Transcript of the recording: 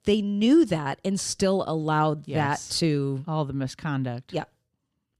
they knew that and still allowed yes. that to. All the misconduct. Yeah.